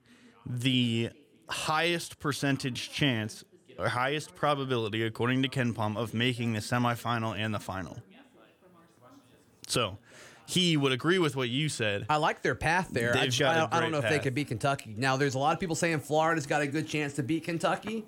the highest percentage chance or highest probability according to Ken Palm, of making the semifinal and the final so he would agree with what you said I like their path there They've I, just, got I, don't, I don't know path. if they could beat Kentucky now there's a lot of people saying Florida's got a good chance to beat Kentucky.